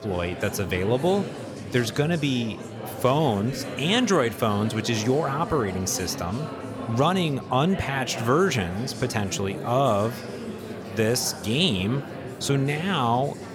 that's available, there's going to be phones, Android phones, which is your operating system running unpatched versions potentially of yeah. this game so now